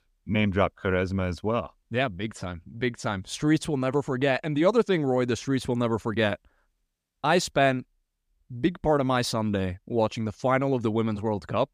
name drop Charisma as well, yeah, big time, big time. Streets will never forget. And the other thing, Roy, the streets will never forget. I spent Big part of my Sunday watching the final of the Women's World Cup